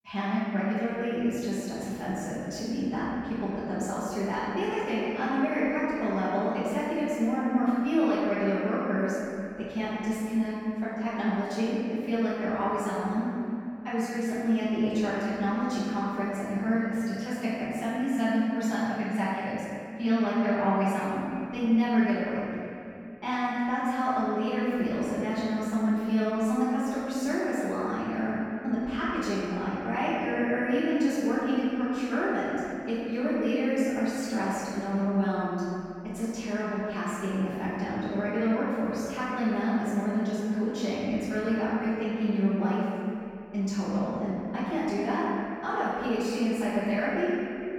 panic regularly is just that's offensive to me that people put themselves through that the other thing on a very practical level executives more and more feel like regular workers they can't disconnect from technology they feel like they're always on i was recently at the hr technology conference and heard a statistic that 77% of executives feel like they're always on they never get a break and if that's how a leader feels, imagine how someone feels on the customer service line or on the packaging line, right? You're, or even just working in procurement. If your leaders are stressed and overwhelmed, it's a terrible cascading effect down to the regular workforce. Tackling that is more than just coaching, it's really about rethinking your life in total. And I can't do that. I don't have a PhD in psychotherapy,